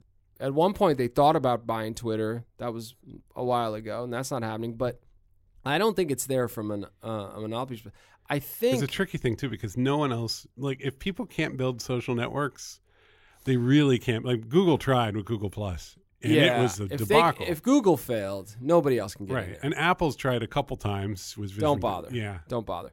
at one point they thought about buying twitter that was a while ago and that's not happening but I don't think it's there from an uh, monopoly. I think it's a tricky thing too because no one else. Like, if people can't build social networks, they really can't. Like, Google tried with Google Plus, and yeah. it was a if debacle. They, if Google failed, nobody else can get it. Right? In and Apple's tried a couple times. Was don't bother. Good. Yeah, don't